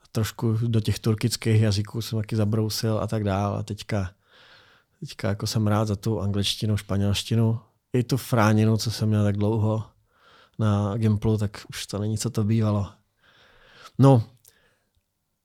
trošku do těch turkických jazyků jsem taky zabrousil a tak dál. a teďka, teďka jako jsem rád za tu angličtinu, španělštinu, i tu fráninu, co jsem měl tak dlouho na Gimplu, tak už to není, co to bývalo. No,